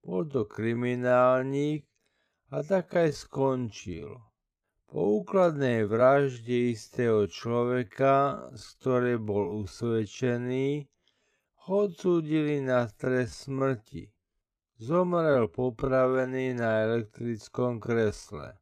Bol to kriminálník a tak aj skončil. Po úkladnej vražde istého človeka, z ktorej bol usvedčený, ho odsúdili na trest smrti. Zomrel popravený na elektrickom kresle.